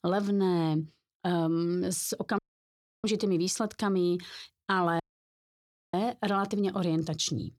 levné, um, s okamžitými výsledkami, ale relativně orientační.